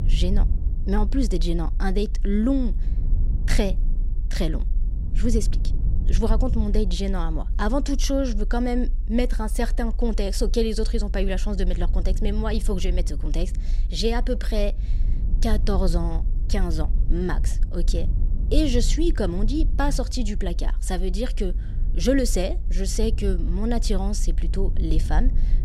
gênant. Mais en plus d'être gênant, un date long. Très, très long. Je vous explique. Je vous raconte mon date gênant à moi. Avant toute chose, je veux quand même mettre un certain contexte auquel okay, les autres n'ont pas eu la chance de mettre leur contexte, mais moi, il faut que je mette ce contexte. J'ai à peu près 14 ans, 15 ans, max, ok Et je suis, comme on dit, pas sortie du placard. Ça veut dire que. Je le sais, je sais que mon attirance, c'est plutôt les femmes.